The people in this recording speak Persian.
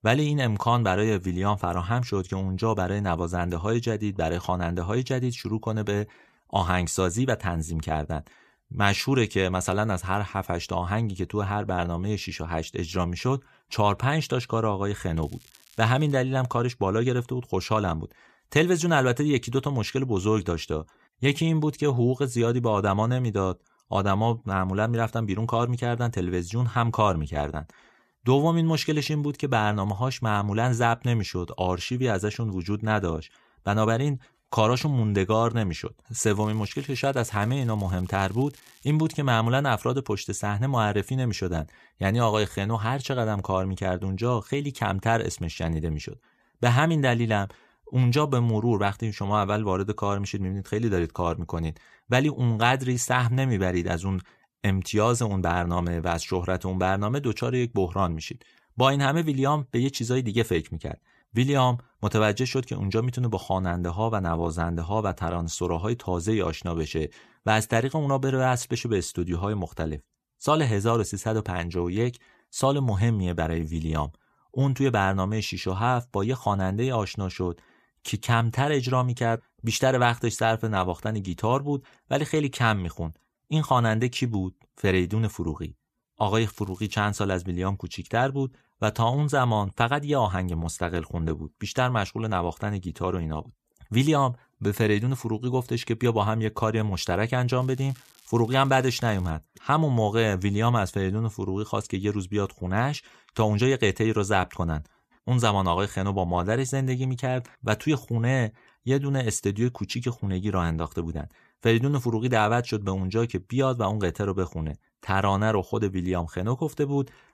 ولی این امکان برای ویلیام فراهم شد که اونجا برای نوازنده های جدید برای خواننده های جدید شروع کنه به آهنگسازی و تنظیم کردن مشهوره که مثلا از هر 7 8 آهنگی که تو هر برنامه 6 و 8 اجرا میشد 4 5 تاش کار آقای خنو بود به همین دلیلم هم کارش بالا گرفته بود خوشحالم بود تلویزیون البته یکی دو تا مشکل بزرگ داشته یکی این بود که حقوق زیادی به آدما نمیداد آدما معمولا میرفتن بیرون کار میکردن تلویزیون هم کار میکردن دومین مشکلش این بود که برنامه هاش معمولا ضبط نمیشد آرشیوی ازشون وجود نداشت بنابراین کاراشون موندگار نمیشد سومین مشکل که شاید از همه اینا مهمتر بود این بود که معمولا افراد پشت صحنه معرفی نمیشدن یعنی آقای خنو هر چه قدم کار میکرد اونجا خیلی کمتر اسمش شنیده میشد به همین دلیلم اونجا به مرور وقتی شما اول وارد کار میشید میبینید خیلی دارید کار میکنید ولی اونقدری سهم نمیبرید از اون امتیاز اون برنامه و از شهرت اون برنامه دوچار یک بحران میشید با این همه ویلیام به یه چیزای دیگه فکر میکرد ویلیام متوجه شد که اونجا میتونه با خواننده ها و نوازنده ها و ترانسوراهای های تازه آشنا بشه و از طریق اونا به بشه به استودیوهای مختلف سال 1351 سال مهمیه برای ویلیام اون توی برنامه 67 با یه خواننده آشنا شد که کمتر اجرا میکرد بیشتر وقتش صرف نواختن گیتار بود ولی خیلی کم میخوند این خواننده کی بود فریدون فروغی آقای فروغی چند سال از ویلیام کوچیکتر بود و تا اون زمان فقط یه آهنگ مستقل خونده بود بیشتر مشغول نواختن گیتار و اینا بود ویلیام به فریدون فروغی گفتش که بیا با هم یه کاری مشترک انجام بدیم فروغی هم بعدش نیومد همون موقع ویلیام از فریدون فروغی خواست که یه روز بیاد خونش تا اونجا یه قطعه ای رو ضبط کنن اون زمان آقای خنو با مادرش زندگی میکرد و توی خونه یه دونه استدیو کوچیک خونگی را انداخته بودن فریدون فروغی دعوت شد به اونجا که بیاد و اون قطه رو بخونه ترانه رو خود ویلیام خنو گفته بود